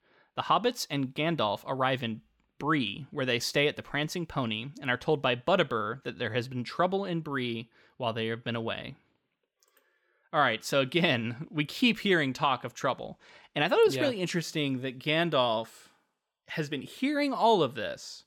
The hobbits and Gandalf arrive in Bree where they stay at the Prancing Pony and are told by Butterbur that there has been trouble in Bree while they have been away. All right, so again, we keep hearing talk of trouble. And I thought it was yeah. really interesting that Gandalf has been hearing all of this